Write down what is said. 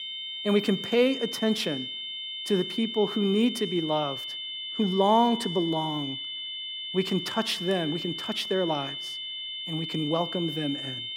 and we can pay attention to the people who need to be loved who long to belong we can touch them we can touch their lives and we can welcome them in